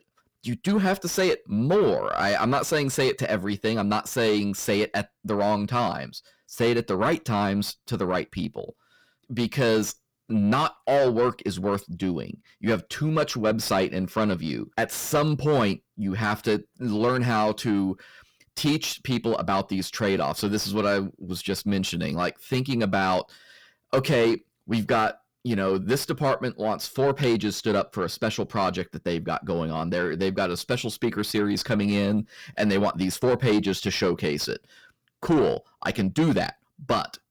You do have to say it more. I, I'm not saying say it to everything. I'm not saying say it at the wrong times. Say it at the right times to the right people because not all work is worth doing. You have too much website in front of you. At some point, you have to learn how to teach people about these trade offs. So, this is what I was just mentioning like thinking about, okay, we've got you know this department wants four pages stood up for a special project that they've got going on there they've got a special speaker series coming in and they want these four pages to showcase it cool i can do that but